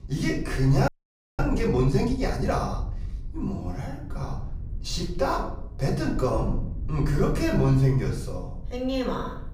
이게 그냥 게못 생기기 아니라 뭐랄까 십다 배튼껌 응, 그렇게 못 생겼어 형님아